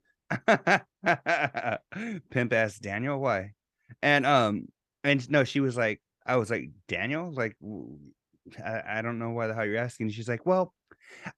pimp ass Daniel, why? And um, and no, she was like, I was like, Daniel, like, I, I don't know why the hell you're asking. She's like, Well,